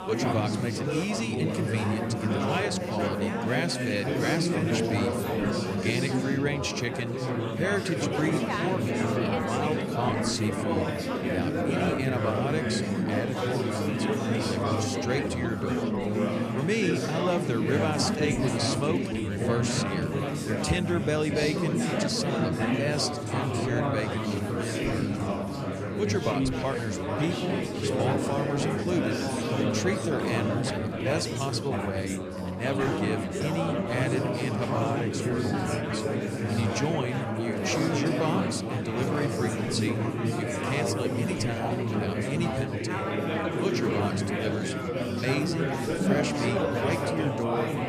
ButcherBox makes it easy and convenient to get the highest quality grass fed, grass finished beef, organic free range chicken, heritage breed pork, and wild caught seafood without any antibiotics or added hormones delivered straight to your door. For me, I love their ribeye steak with a smoke and reverse sear, their tender belly bacon, which is some of the best uncured bacon on planet Earth. ButcherBox partners with people, small farmers included, that treat their animals in the best possible way and never give any added antibiotics or hormones. When you join, you choose your box and delivery frequency. You can cancel at any time without any penalty and ButcherBox delivers amazing and fresh meat right to your door